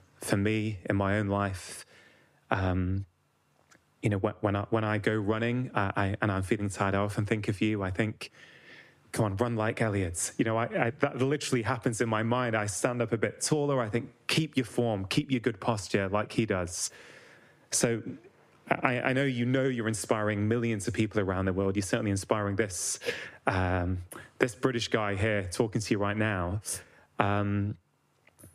for me in my own life. Um, you know, when I when I go running, I, I, and I'm feeling tired, I often think of you. I think, come on, run like Elliot's. You know, I, I, that literally happens in my mind. I stand up a bit taller. I think, keep your form, keep your good posture, like he does. So. I, I know you know you're inspiring millions of people around the world. You're certainly inspiring this um, this British guy here talking to you right now. Um,